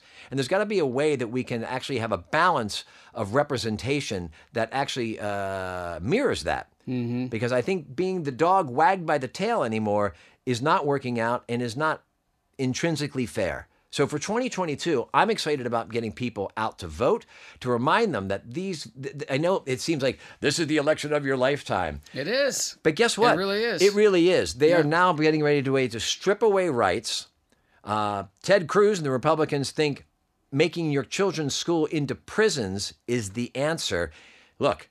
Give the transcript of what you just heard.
And there's got to be a way that we can actually have a balance of representation that actually uh, mirrors that. Mm-hmm. Because I think being the dog wagged by the tail anymore is not working out and is not intrinsically fair. So for 2022, I'm excited about getting people out to vote, to remind them that these th- th- I know it seems like this is the election of your lifetime. It is. But guess what it really is? It really is. They yeah. are now getting ready to ready to strip away rights. Uh, Ted Cruz and the Republicans think making your children's school into prisons is the answer. Look,